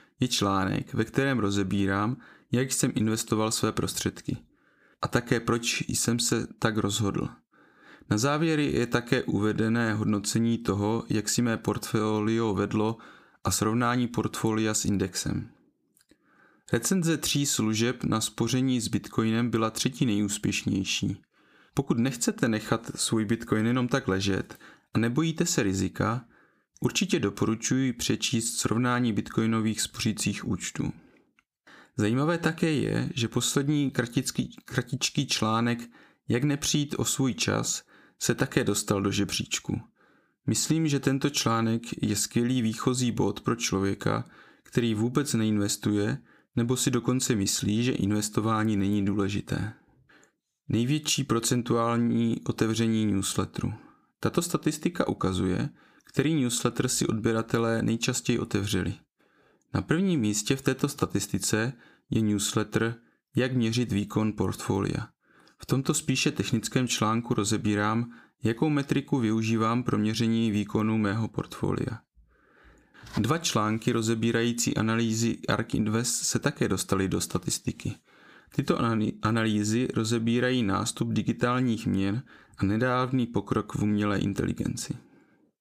je článek, ve kterém rozebírám. Jak jsem investoval své prostředky a také proč jsem se tak rozhodl. Na závěry je také uvedené hodnocení toho, jak si mé portfolio vedlo a srovnání portfolia s indexem. Recenze tří služeb na spoření s bitcoinem byla třetí nejúspěšnější. Pokud nechcete nechat svůj bitcoin jenom tak ležet a nebojíte se rizika, určitě doporučuji přečíst srovnání bitcoinových spořících účtů. Zajímavé také je, že poslední kratický, kratičký článek Jak nepřijít o svůj čas, se také dostal do žebříčku. Myslím, že tento článek je skvělý výchozí bod pro člověka, který vůbec neinvestuje, nebo si dokonce myslí, že investování není důležité. Největší procentuální otevření newsletteru Tato statistika ukazuje, který newsletter si odběratelé nejčastěji otevřeli. Na prvním místě v této statistice je newsletter Jak měřit výkon portfolia. V tomto spíše technickém článku rozebírám, jakou metriku využívám pro měření výkonu mého portfolia. Dva články rozebírající analýzy ARK Invest se také dostaly do statistiky. Tyto analýzy rozebírají nástup digitálních měn a nedávný pokrok v umělé inteligenci.